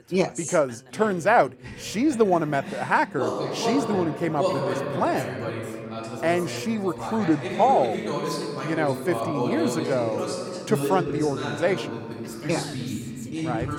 Yes. Because turns out she's the one who met the hacker. She's the one who came up with this plan. And she recruited Paul, you know, 15 years ago to front the organization. Yeah. Right.